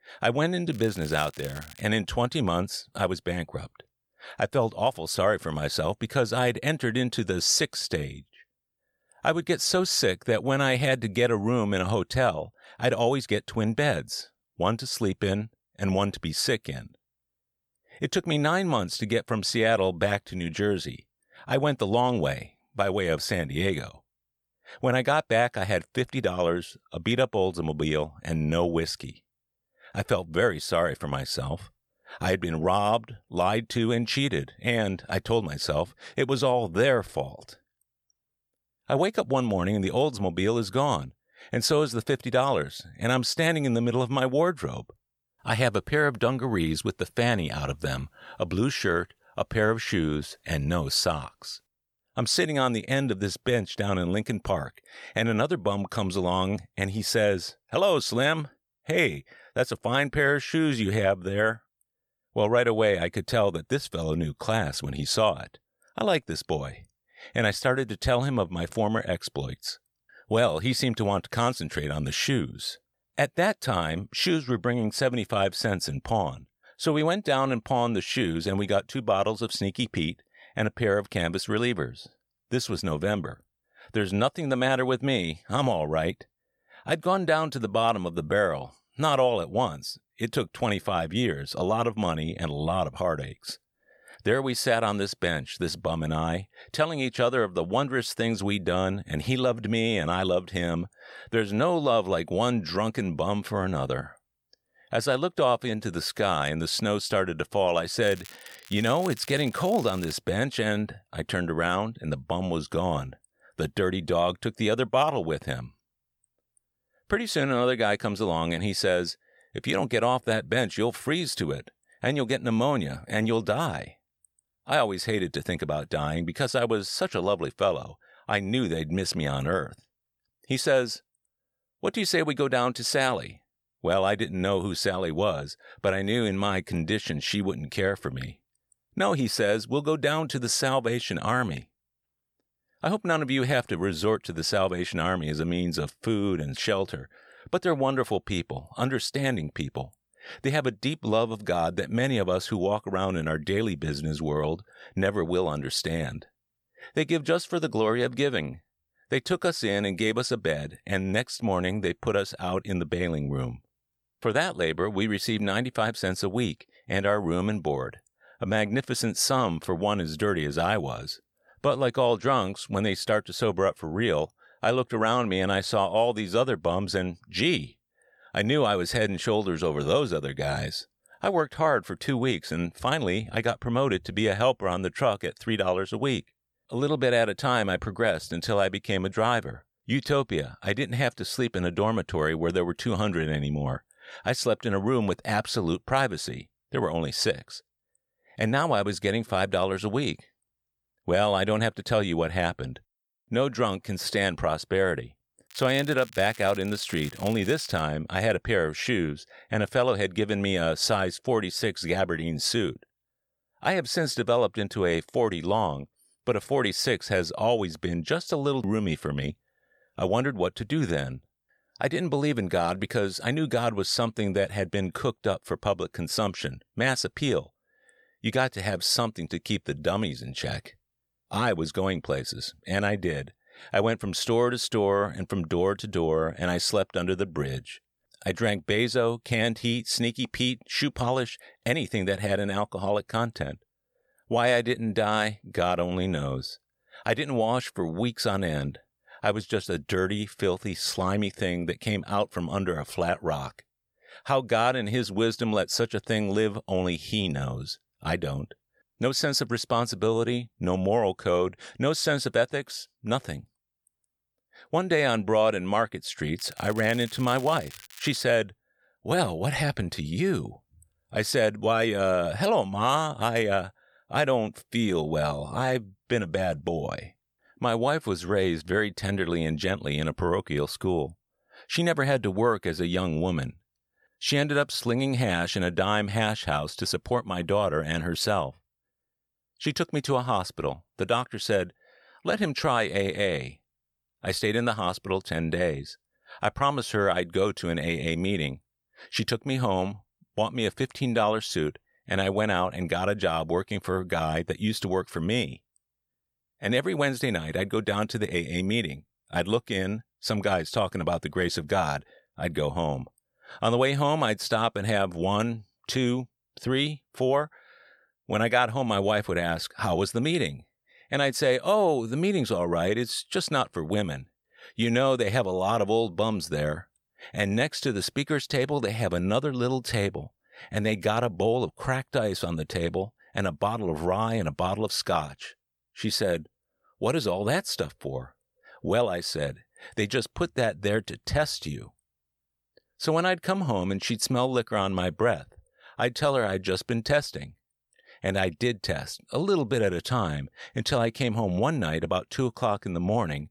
I went into business out there, and in 20 months I was bankrupt i felt awful sorry for myself because i had entered into the sick stage i would get so sick that when i had to get a room in a hotel i'd always get twin beds one to sleep in and one to be sick in. it took me nine months to get from seattle back to new jersey i went the long way by way of san diego when i got back i had fifty dollars a beat up oldsmobile and no whiskey i felt very sorry for myself. I had been robbed, lied to, and cheated, and, I told myself, it was all their fault. I wake up one morning and the Oldsmobile is gone, and so is the fifty dollars, and I'm standing in the middle of my wardrobe. I have a pair of dungarees with the fanny out of them, a blue shirt, a pair of shoes, and no socks. I'm sitting on the end of this bench down in Lincoln Park, and another bum comes along, and he says, Hello, Slim! Hey, that's a fine pair of shoes you have there well right away i could tell that this fellow knew class when he saw it i liked this boy and i started to tell him of my former exploits well he seemed to want to concentrate on the shoes at that time shoes were bringing seventy five cents in pawn. so we went down and pawned the shoes and we got two bottles of sneaky pete and a pair of canvas relievers this was november there's nothing the matter with me i'm all right i'd gone down to the bottom of the barrel not all at once. It took twenty five years, a lot of money, and a lot of heartaches. There we sat on this bench, this bum and I, telling each other of the wondrous things we'd done, and he loved me and I loved him. There's no love like one drunken bum for another. As I looked off into the sky and the snow started to fall, I said, You know, it's getting cold on this bench, and I turned around and the bum was gone. The dirty dog took the other bottle with him. Pretty soon another guy comes along and he says, if you don't get off that bench, you'll freeze to it, and you'll get pneumonia, and you'll die. I always hated to think about dying because I was such a lovely fellow. I knew they'd miss me on earth. He says, What do you say we go down to Sally? Well, I didn't know who Sally was, but I knew in my condition she wouldn't care for me. No, he says, we'll go down to the Salvation Army. I hope none of you have to resort to the Salvation Army as a means of food and shelter. But they're wonderful people, understanding people. They have a deep love of God that many of us who walk around in our daily business world never will understand. They give just for the glory of giving. They took us in and gave us a bed, and next morning they put us out in the bailing room. For that labor we received ninety five cents a week and our room and board, a magnificent sum for one as dirty as I was. But like all drunks, when they start to sober up for real, I looked around me and I saw all these other bums, and gee, I knew I was head and shoulders over those other guys. I worked hard for two weeks and finally I got promoted to be a helper on the truck at $3 a week. A little bit at a time I progressed until I became a driver. Utopia, I didn't have to sleep in a dormitory where there were 200 anymore. I slept in a room with absolute privacy. There were only six. And now I was getting $5 a week. Well, I don't have to tell you what happened. No drunk can stand prosperity. So I ended up back out in the street, only this time I had a pair of shoes, and a fellow had given me a size 46 gabardine suit. I have since developed into a 40 long, but a 46 has always been just a little roomy for me. I wondered what to do then. I didn't believe in God because I knew God was something that had been cooked up for public consumption, mass appeal. You got to have something to keep the dummies in check. I was going places, and I did. I went from store to store and from door to door, and I slept under the bridge. I drank bezo, canned heat, sneaky peat, shoe polish, anything that had an alcoholic content. Why I didn't die, God only knows. I didn't wash for weeks on end. I was just a dirty, filthy, slimy thing that came out from under a flat rock. How God in his wisdom let such a thing live only he knows. I don't no sense of responsibility no moral code no sense of ethics nothing one day on broad and market streets i ran into my wife she said well what happened to you i said why uh hello ma i uh i don't feel well i've been a bad boy my wife was raised very tenderly and gently in a parochial school she never had to work as a young woman she ended up slinging hash in a dime hash house to support my daughter and herself she took me to a hospital. The doctor said, Let him try AA. I stayed in the hospital 10 days. I promised her I'd go to an AA meeting. She took me home, bought me a $15 suit, and I went out and got a job working for a guy that used to work for me. And every Wednesday night, I'd go down to the AA meeting. I'd look in, some guy's talking about the grace of God. I'd go home. On the way home, I'd stop and have one, two, three, four. When I got home, my wife would ask, How was the meeting? And I'd say, Oh, the meeting's all right. It's just not for women. You know, they have a lot of old bums there. And next to the speaker's table, they have another little table. And they got a bowl of cracked ice on the table and a bottle of rye and a bottle of scotch. She said, What is all that stuff for? Well, I said, They just put that there to test you. So when I'd come home and she'd smell liquor on my breath, I'd tell her I'd just been testing. And I did test, a little bit at a time, until I came home one night about two o'clock in the morning,